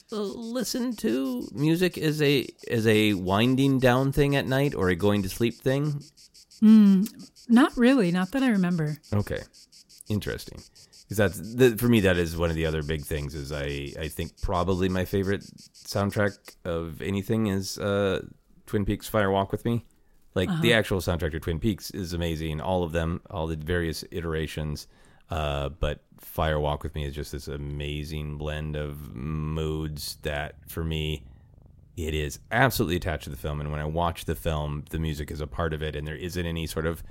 uh, listen to music as a as a winding down thing at night or a going to sleep thing? Mm, not really. Not that I remember. Okay. Interesting. Is that the, for me? That is one of the other big things. Is I I think probably my favorite soundtrack of anything is uh Twin Peaks Fire Walk with Me like uh-huh. the actual soundtrack to twin peaks is amazing all of them all the various iterations uh, but fire walk with me is just this amazing blend of moods that for me it is absolutely attached to the film and when i watch the film the music is a part of it and there isn't any sort of